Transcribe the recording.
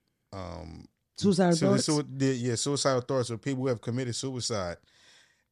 um, suicide suicide sui- yeah suicide thoughts or people who have committed suicide